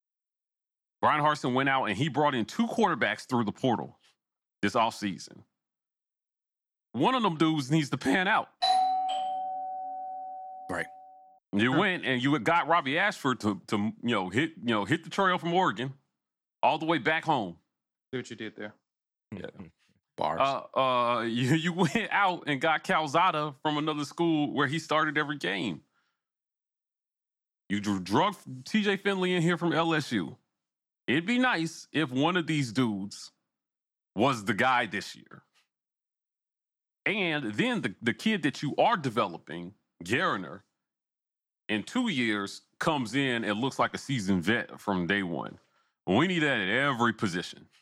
Brian Harson went out and he brought in two quarterbacks through the portal this off season. One of them dudes needs to pan out. Right, you sure. went and you got Robbie Ashford to to you know hit you know hit the trail from Oregon. All the way back home. See what you did there? Yeah. Bars. Uh, uh, you, you went out and got Calzada from another school where he started every game. You drew TJ Finley in here from LSU. It'd be nice if one of these dudes was the guy this year. And then the, the kid that you are developing, Garner, in two years comes in and looks like a seasoned vet from day one. We need that in every position.